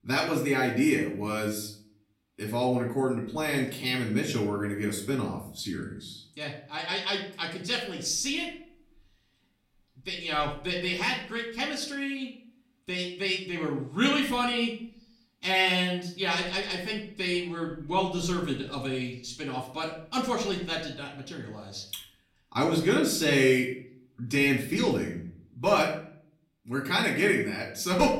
that was the idea was if all went according to plan cam and mitchell were going to get a spin-off series yeah i i i could definitely see it they you know they, they had great chemistry they, they they were really funny and yeah, I I think they were well deserved of a spin-off, but unfortunately that did not materialize. I was gonna say Dan Fielding, but we're kinda getting that. So